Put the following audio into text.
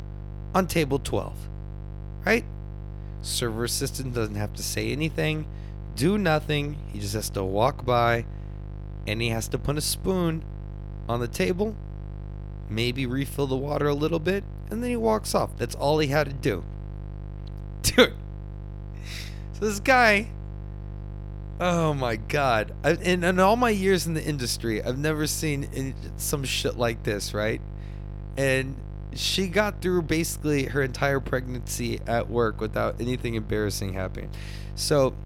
on table 12? Right? Server assistant doesn't have to say anything, do nothing. He just has to walk by and he has to put a spoon on the table, maybe refill the water a little bit, and then he walks off. That's all he had to do. Dude. So this guy. Oh my God. In, in all my years in the industry, I've never seen any, some shit like this, right? And she got through basically her entire pregnancy at work without anything embarrassing happening. So